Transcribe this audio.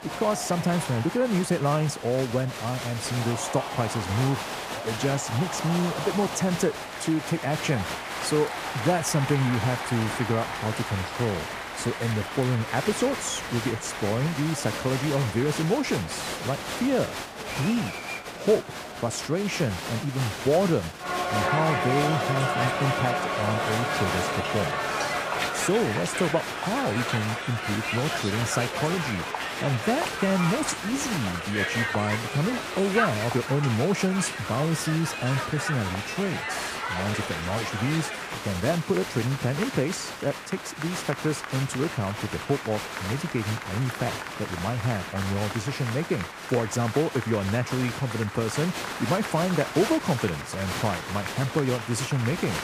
because sometimes when I look at the news headlines or when I am seeing those stock prices move, it just makes me a bit more tempted to take action. So that's something you have to figure out how to control. So in the following episodes, we'll be exploring the psychology of various emotions like fear. Greed, hope, frustration, and even boredom, and how they have an impact on a trader's performance. So, let's talk about how you can improve your trading psychology. And that can most easily be achieved by becoming aware of your own emotions, biases, and personality traits. Once you've acknowledged these, you can then put a trading plan in place that takes these factors into account with the hope of mitigating any effect that they might have on your decision making. For example, if you're a naturally confident person, you might find that overconfidence and pride might hamper your decision making.